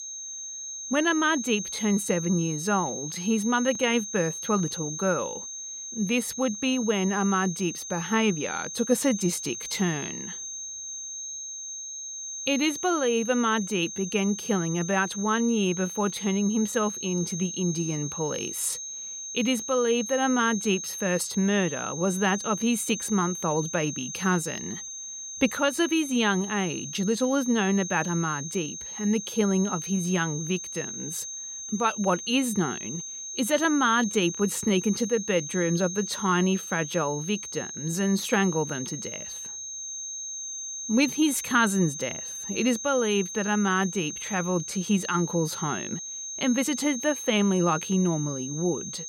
when Ahmad Deep turned seven years old, his mother gave birth to a little girl. This would be when Ahmad Deep's behavior took a sadistic turn. It is believed Ahmad Deep began killing about one year before turning himself in to the Indian police. It is believed that Ahmad Deep's first murder was that of his six-month-old baby cousin because of his young age little is known about amardeep and the killing of his young victims but what is known is that amardeep would sneak into the bedrooms of the tiny fragile victims and strangle them to death. with his cousin's death it is believed that amardeep travelled to his uncle's home and visited the family like he normally would